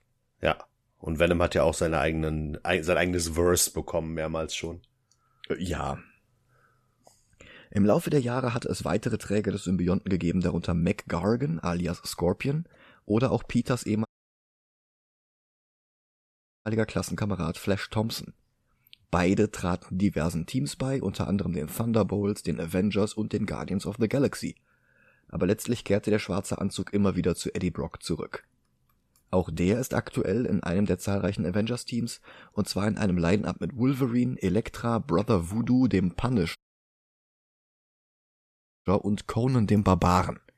Ja, und Venom hat ja auch seine eigenen, sein eigenes Verse bekommen mehrmals schon. Ja. Im Laufe der Jahre hatte es weitere Träger des Symbionten gegeben, darunter Mac Gargan alias Scorpion oder auch Peters ehemaliger Klassenkamerad Flash Thompson. Beide traten diversen Teams bei, unter anderem den Thunderbolts, den Avengers und den Guardians of the Galaxy. Aber letztlich kehrte der schwarze Anzug immer wieder zu Eddie Brock zurück. Auch der ist aktuell in einem der zahlreichen Avengers Teams, und zwar in einem Line-up mit Wolverine, Elektra, Brother Voodoo, dem Punisher und Conan dem Barbaren.